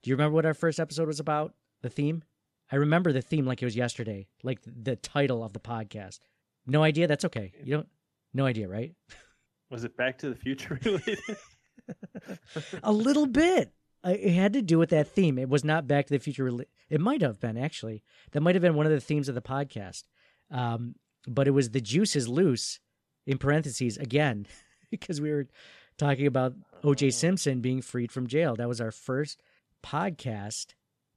Do you remember what our first episode was about? The theme? I remember the theme like it was yesterday, like the title of the podcast. No idea. That's okay. You don't. No idea, right? Was it Back to the Future related? a little bit. It had to do with that theme. It was not Back to the Future related. It might have been actually. That might have been one of the themes of the podcast. Um, but it was the juices loose in parentheses again because we were talking about OJ Simpson being freed from jail. That was our first podcast